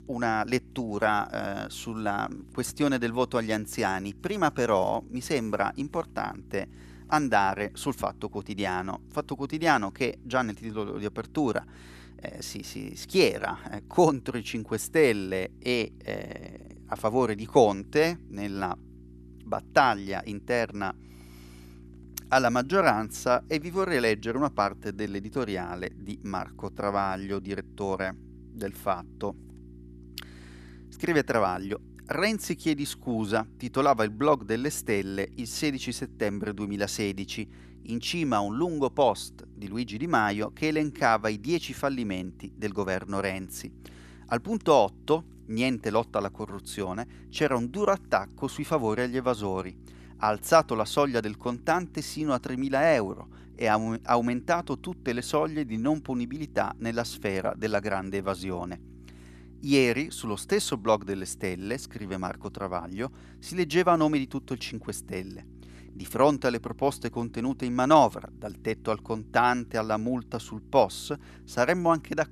una lettura eh, sulla questione del voto agli anziani. Prima però, mi sembra importante andare sul fatto quotidiano. Fatto quotidiano che già nel titolo di apertura eh, si, si schiera eh, contro i 5 Stelle e eh, a favore di Conte nella battaglia interna alla maggioranza e vi vorrei leggere una parte dell'editoriale di Marco Travaglio, direttore del Fatto. Scrive Travaglio. Renzi chiede scusa, titolava il blog delle stelle il 16 settembre 2016, in cima a un lungo post di Luigi Di Maio che elencava i dieci fallimenti del governo Renzi. Al punto 8, niente lotta alla corruzione, c'era un duro attacco sui favori agli evasori. Ha alzato la soglia del contante sino a 3.000 euro e ha aumentato tutte le soglie di non punibilità nella sfera della grande evasione. Ieri, sullo stesso blog delle stelle, scrive Marco Travaglio, si leggeva nomi di tutto il 5 Stelle. Di fronte alle proposte contenute in manovra, dal tetto al contante alla multa sul POS, saremmo anche